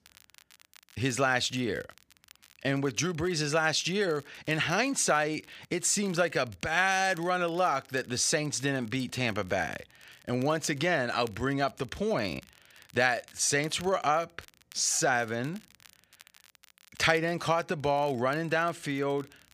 his last year. And with Drew Brees' last year, in hindsight, it seems like a bad run of luck that the Saints didn't beat Tampa Bay. And once again, I'll bring up the point that Saints were up seven. Tight end caught the ball, running downfield.